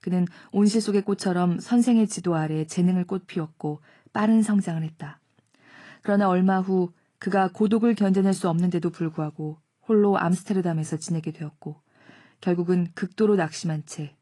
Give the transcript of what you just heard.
그는 온실 속의 꽃처럼 선생의 지도 아래 재능을 꽃피웠고 빠른 성장을 했다. 그러나 얼마 후 그가 고독을 견뎌낼 수 없는데도 불구하고 홀로 암스테르담에서 지내게 되었고 결국은 극도로 낙심한 채